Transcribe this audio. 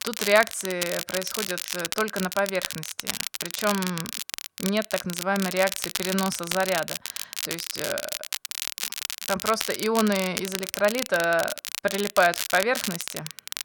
Тут реакции происходят только на поверхности. Причем нет так называемой реакции переноса заряда. То есть там просто ионы из электролита прилипают к поверхности